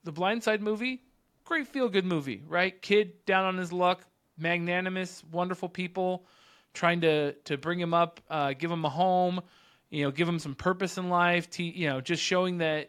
the blind side movie great feel good movie right kid down on his luck magnanimous wonderful people Trying to, to bring him up, uh, give him a home, you know, give him some purpose in life, to, you know, just showing that